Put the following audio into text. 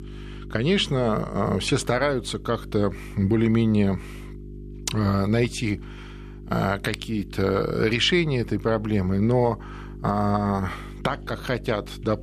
конечно все стараются как то более менее найти какие то решения этой проблемы но так как хотят